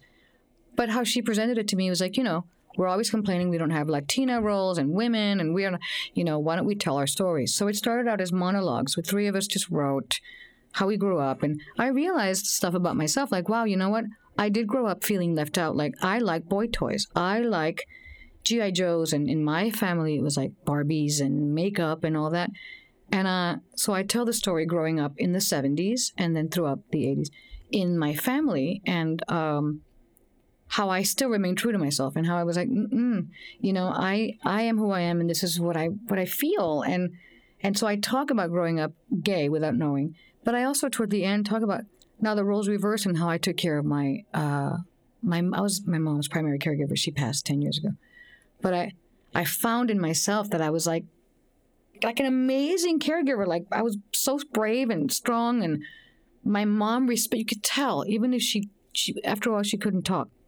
but how she presented it to me was like you know we're always complaining we don't have Latina roles and women, and we are, you know, why don't we tell our stories? So it started out as monologues with three of us just wrote how we grew up. And I realized stuff about myself like, wow, you know what? I did grow up feeling left out. Like, I like boy toys, I like G.I. Joes. And in my family, it was like Barbies and makeup and all that. And uh, so I tell the story growing up in the 70s and then throughout the 80s in my family. And, um, how I still remain true to myself, and how I was like, Mm-mm, you know, I, I am who I am, and this is what I what I feel, and and so I talk about growing up gay without knowing, but I also toward the end talk about now the roles reverse and how I took care of my uh, my I was my mom's primary caregiver. She passed ten years ago, but I I found in myself that I was like like an amazing caregiver. Like I was so brave and strong, and my mom respect. You could tell even if she she after all she couldn't talk.